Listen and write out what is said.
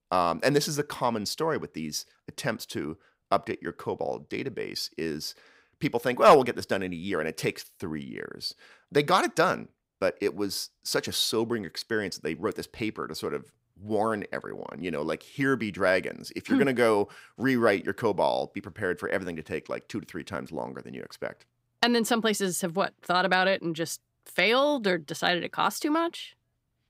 um, and this is a common story with these attempts to update your cobol database is people think well we'll get this done in a year and it takes three years they got it done but it was such a sobering experience that they wrote this paper to sort of Warn everyone, you know, like here be dragons. If you're mm. going to go rewrite your COBOL, be prepared for everything to take like two to three times longer than you expect. And then some places have what thought about it and just failed or decided it cost too much?